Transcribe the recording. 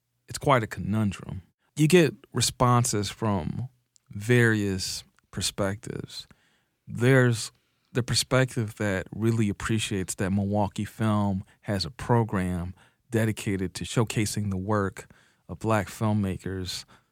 it's quite a conundrum you get responses from various perspectives. There's the perspective that really appreciates that Milwaukee Film has a program dedicated to showcasing the work of black filmmakers,